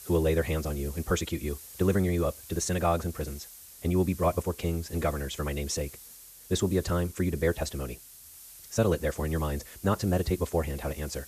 who will lay their hands on you and persecute you, delivering you up to the synagogues and prisons, and you will be brought before kings and governors for my name's sake. This will be a time for you to bear testimony. Settle it, therefore, in your minds, not to meditate beforehand how to answer,